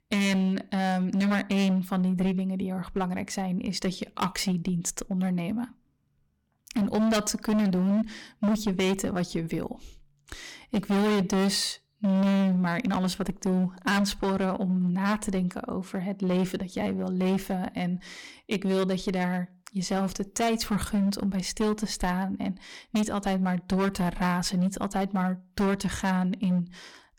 En um, nummer één van die drie dingen die erg belangrijk zijn, is dat je actie dient te ondernemen. En om dat te kunnen doen, moet je weten wat je wil. Ik wil je dus nu maar in alles wat ik doe aansporen om na te denken over het leven dat jij wil leven en ik wil dat je daar jezelf de tijd voor gunt om bij stil te staan en niet altijd maar door te razen, niet altijd maar door te gaan in